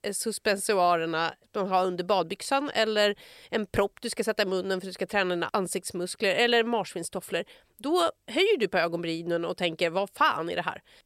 suspensoarerna de har under badbyxan eller en propp du ska sätta i munnen för att du ska träna dina ansiktsmuskler eller marsvinstoffler, då höjer du på ögonbrynen och tänker vad fan är det här?